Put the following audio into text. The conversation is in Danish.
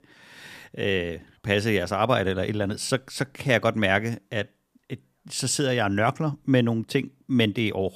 øh, passe i jeres arbejde, eller et eller andet, så, så kan jeg godt mærke, at et, så sidder jeg og nørkler med nogle ting, men det er